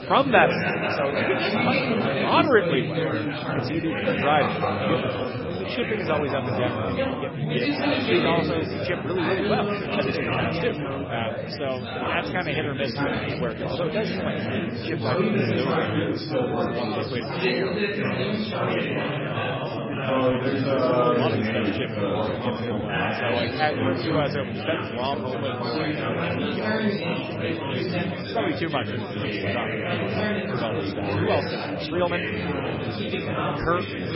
from that event. So if you can just putt moderately well, you can see the driving chipping. I mean, the chipping is always up and down with him. He can get the yips, but he's also can chip really, really well, as we've seen in the past, too. Uh, so that's kind of hit or miss for me of where it goes. Although it does seem like he chips. I think this Zozo was the one they played at Shearwood. Or was that the one at Shadow Creek? Now I can't remember. He does a lot of his best chipping in LA. So, like, at, for the US Open, just bet Rom, Homa, and Morikawa, and be on your way. Maybe Cantley, too. It's probably too much in terms of the top of the board with all this stuff. So, who else does well? Streelman, Kirk,